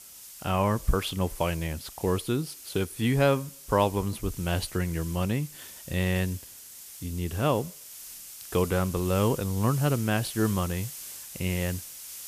our personal finance courses. So, if you have problems with mastering your money and you need help, go down below and learn how to master your money. And